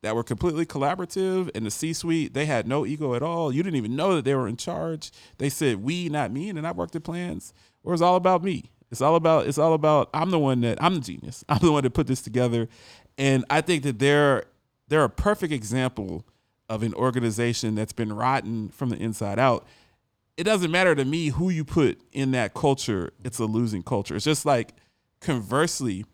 That were completely collaborative, and the C-suite—they had no ego at all. You didn't even know that they were in charge. They said, "We, not me," and I worked the plans. Or it's all about me. It's all about. It's all about. I'm the one that. I'm the genius. I'm the one that put this together, and I think that they're they're a perfect example of an organization that's been rotten from the inside out. It doesn't matter to me who you put in that culture. It's a losing culture. It's just like, conversely